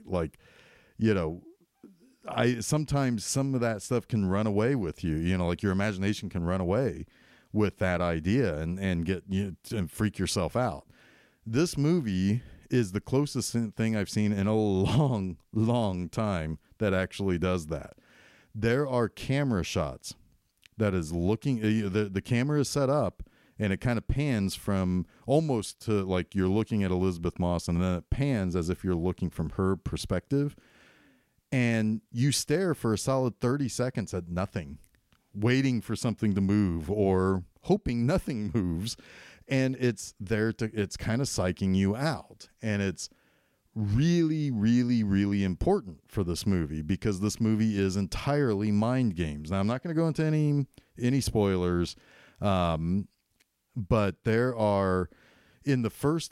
like you know I sometimes some of that stuff can run away with you, you know, like your imagination can run away with that idea and and get you know, and freak yourself out. This movie is the closest thing I've seen in a long, long time that actually does that. There are camera shots that is looking the the camera is set up and it kind of pans from almost to like you're looking at Elizabeth Moss and then it pans as if you're looking from her perspective. And you stare for a solid thirty seconds at nothing, waiting for something to move or hoping nothing moves, and it's there to—it's kind of psyching you out. And it's really, really, really important for this movie because this movie is entirely mind games. Now I'm not going to go into any any spoilers, um, but there are in the